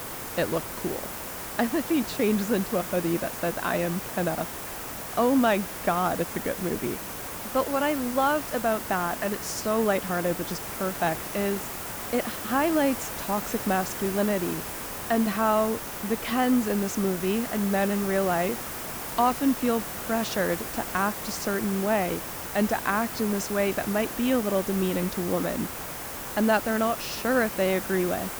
it looked cool, and then he changes into a hoodie that says "I am Kenneth." Oh my god, it's a good movie. But what I loved about that, and it's so lighthearted, which is perfect, is it highlights toxic masculinity and how the Kens in this movie and men in real life. Often feel pressured to act a certain way and to act in this way that might be a little demeaning to women and that they're not sure if they agree with.